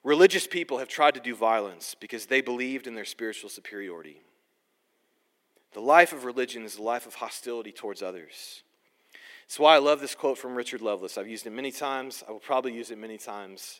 religious people have tried to do violence because they believed in their spiritual superiority. The life of religion is a life of hostility towards others. It's why I love this quote from Richard Lovelace. I've used it many times, I will probably use it many times